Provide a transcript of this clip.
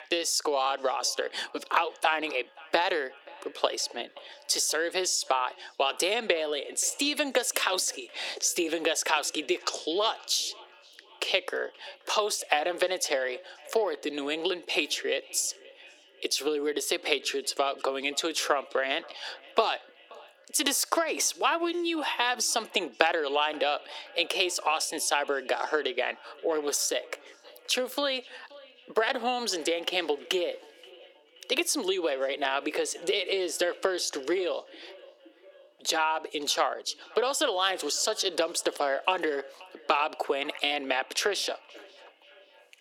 squad roster without finding a better replacement to serve his spot, while Dan Bailey and Stephen Guskowski, Stephen Guskowski, the clutch kicker. Post Adam Vinatieri, for the New England Patriots. It's really weird to say Patriots about going into a Trump rant, but it's a disgrace. Why wouldn't you have something better lined up in case Austin Cyber got hurt again or was sick? Truthfully, Brad Holmes and Dan Campbell get they get some leeway right now because it is their first real job in charge. But also the Lions were such a dumpster fire under Bob Quinn and Matt Patricia.